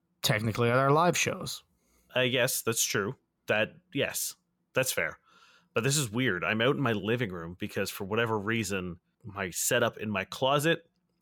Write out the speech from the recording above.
technically at our live shows. I guess that's true that yes that's fair but this is weird i'm out in my living room because for whatever reason my setup in my closet